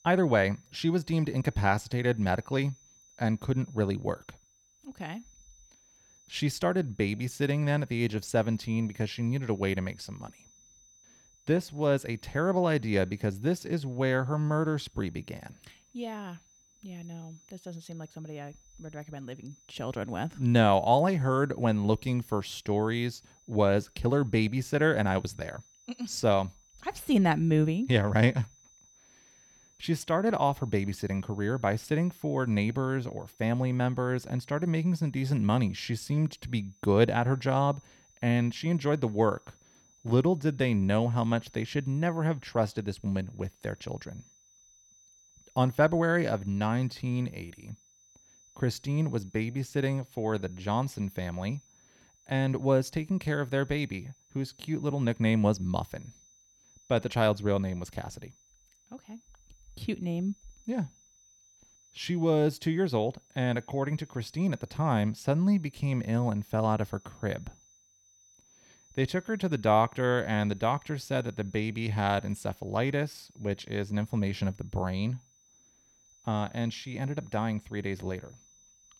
either way she was deemed incapacitated medically and couldn't really work. okay. She started babysitting then at the age of 17 because she needed a way to make some money. This was a terrible idea because this is where her murder spree began. Yeah. Yeah, no. This doesn't seem like somebody I would recommend living children with. No, all I heard when looking for stories was Killer Babysitter and I was there. Mm-mm. So, I've seen that movie. Yeah, right. She started off her babysitting career by sitting for neighbors or family members and started making some decent money. She seemed to be good at her job and she enjoyed the work. Little did they know how much they should never have trusted this woman with their children. On February of 1980, Christine was babysitting for the Johnson family and was taking care of their baby, whose cute little nickname was Muffin. But the child's real name was Cassidy. Okay. Cute name. Yeah. She was two years old, and according to Christine at the time, suddenly became ill and fell out of her crib. They took her to the doctor, and the doctor said that the baby had encephalitis, which is an inflammation of the brain, uh, and she ended up dying three days later.